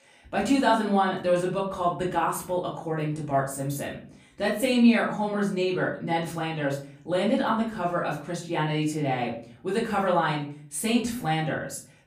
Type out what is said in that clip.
by 2001 there was a book called the gospel according to bart simpson that same year homer's neighbor ned flanders landed on the cover of christianity today with the cover line saint flanders